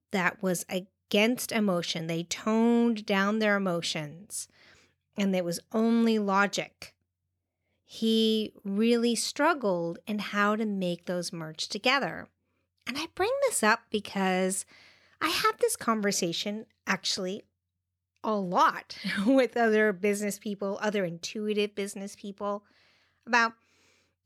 that was a Against emotion, they toned down their emotions, and it was only logic. He really struggled in how to make those merge together. And I bring this up because I had this conversation actually a lot with other business people, other intuitive business people, about